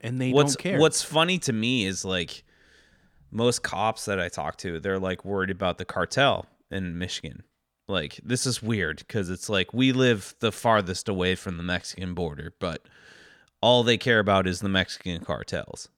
and they what's, don't care. What's funny to me is, like, most cops that I talk to, they're like worried about the cartel in Michigan. Like, this is weird because it's like we live the farthest away from the Mexican border, but all they care about is the Mexican cartels.